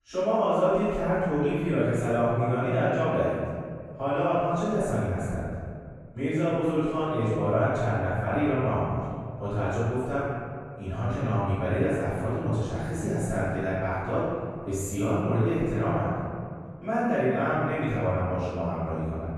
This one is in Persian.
شما آزادید که هر توقیفی را که صلاح میدانید انجام دهید حالا آنها چه کسانی هستند میرزا بزرگخان اجبارا چند نفری را نام برد با تعجب گفتم اینها که نام میبرید از افراد متشخصی هستند که در بغداد بسیار مورد احترامند من در این امر نمیتوانم با شما همراهی کنم